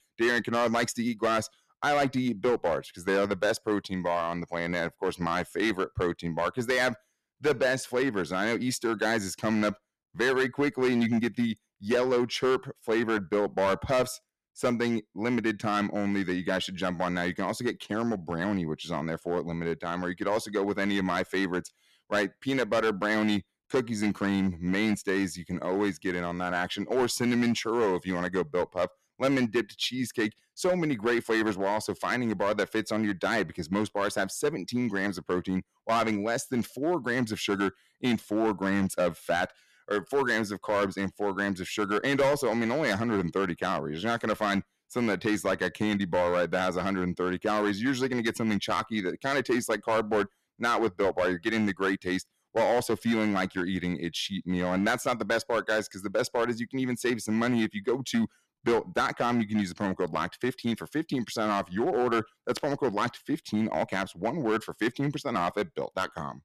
Darren Kennard likes to eat glass, I like to eat built bars because they are the best protein bar on the planet, of course, my favorite protein bar because they have the best flavors. And I know Easter guys is coming up. Very quickly, and you can get the yellow chirp flavored built bar puffs, something limited time only that you guys should jump on. Now you can also get caramel brownie, which is on there for a limited time, or you could also go with any of my favorites, right? Peanut butter, brownie, cookies and cream, mainstays. You can always get in on that action, or cinnamon churro if you want to go built puff, lemon dipped cheesecake. So many great flavors while also finding a bar that fits on your diet because most bars have 17 grams of protein while having less than four grams of sugar in four grams of fat. Or four grams of carbs and four grams of sugar. And also, I mean, only 130 calories. You're not going to find something that tastes like a candy bar, right? That has 130 calories. You're usually going to get something chalky that kind of tastes like cardboard, not with built bar. You're getting the great taste while also feeling like you're eating a cheat meal. And that's not the best part, guys, because the best part is you can even save some money if you go to built.com. You can use the promo code LACT15 for 15% off your order. That's promo code LACT15. All caps, one word for 15% off at Built.com.